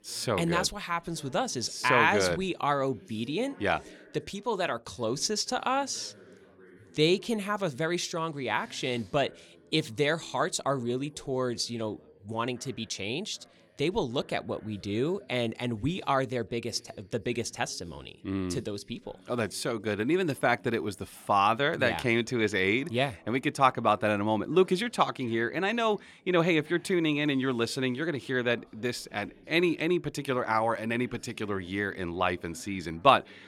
So And good. that's what happens with us is so as good. we are obedient, yeah. the people that are closest to us, they can have a very strong reaction. But if their hearts are really towards, you know, wanting to be changed, they will look at what we do, and and we are their biggest, te- the biggest testimony mm. to those people. Oh, that's so good, and even the fact that it was the father that yeah. came to his aid. Yeah, and we could talk about that in a moment. Luke, as you're talking here, and I know, you know, hey, if you're tuning in and you're listening, you're gonna hear that this at any any particular hour and any particular year in life and season. But